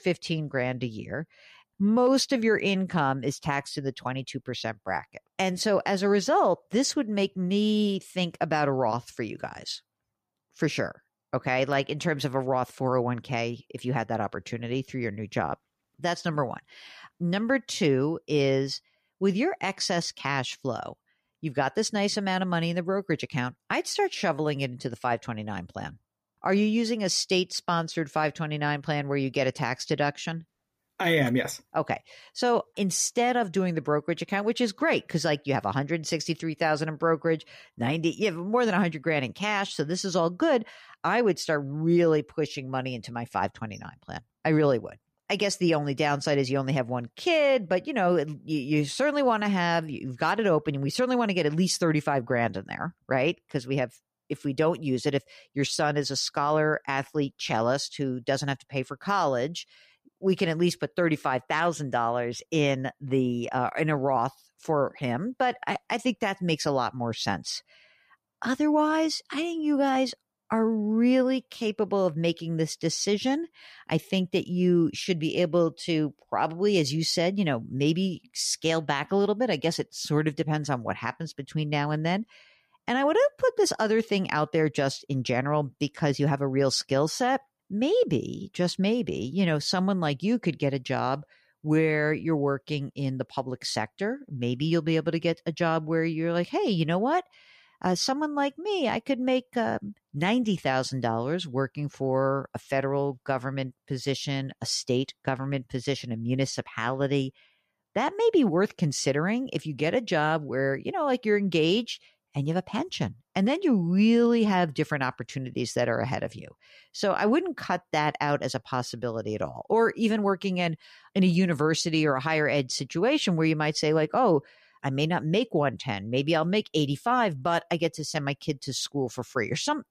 grand a year most of your income is taxed in the 22% bracket and so as a result this would make me think about a roth for you guys for sure okay like in terms of a roth 401k if you had that opportunity through your new job that's number 1 number 2 is with your excess cash flow You've got this nice amount of money in the brokerage account. I'd start shoveling it into the 529 plan. Are you using a state sponsored 529 plan where you get a tax deduction? I am, yes. Okay. So, instead of doing the brokerage account, which is great cuz like you have 163,000 in brokerage, 90 you have more than 100 grand in cash, so this is all good. I would start really pushing money into my 529 plan. I really would. I guess the only downside is you only have one kid, but you know you you certainly want to have. You've got it open, and we certainly want to get at least thirty five grand in there, right? Because we have, if we don't use it, if your son is a scholar athlete cellist who doesn't have to pay for college, we can at least put thirty five thousand dollars in the uh, in a Roth for him. But I, I think that makes a lot more sense. Otherwise, I think you guys are really capable of making this decision. I think that you should be able to probably as you said, you know, maybe scale back a little bit. I guess it sort of depends on what happens between now and then. And I would have put this other thing out there just in general because you have a real skill set, maybe just maybe, you know, someone like you could get a job where you're working in the public sector. Maybe you'll be able to get a job where you're like, "Hey, you know what?" Uh, someone like me i could make uh, $90000 working for a federal government position a state government position a municipality that may be worth considering if you get a job where you know like you're engaged and you have a pension and then you really have different opportunities that are ahead of you so i wouldn't cut that out as a possibility at all or even working in in a university or a higher ed situation where you might say like oh I may not make 110. Maybe I'll make 85, but I get to send my kid to school for free or some